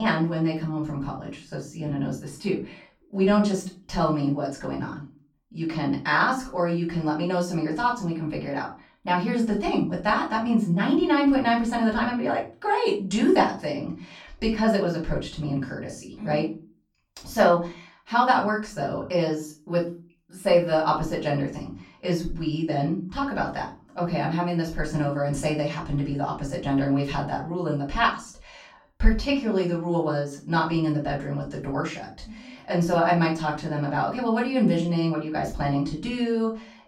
when they come home from college, so Sienna knows this too, we don't just tell me what's going on you can ask or you can let me know some of your thoughts and we can figure it out. Now here's the thing with that, that means 99.9% of the time I'd be like, "Great, do that thing because it was approached to me in courtesy, mm-hmm. right?" So, how that works though is with say the opposite gender thing is we then talk about that. Okay, I'm having this person over and say they happen to be the opposite gender and we've had that rule in the past. Particularly, the rule was not being in the bedroom with the door shut. Mm-hmm. And so I might talk to them about okay, well, what are you envisioning? What are you guys planning to do?